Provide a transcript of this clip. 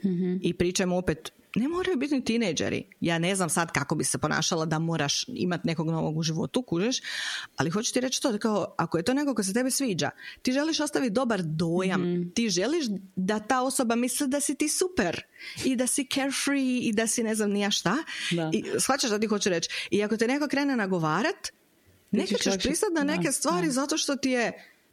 i pričamo opet, ne moraju biti ni tineđeri. Ja ne znam sad kako bi se ponašala da moraš imat nekog novog u životu, kužeš, ali hoću ti reći to, kao, ako je to neko ko se tebi sviđa, ti želiš ostaviti dobar dojam, mm-hmm. ti želiš da ta osoba misli da si ti super i da si carefree i da si ne znam nija šta. Da. I shvaćaš da ti hoću reći. I ako te neko krene nagovarat, neka ćeš na neke stvari da. zato što ti je,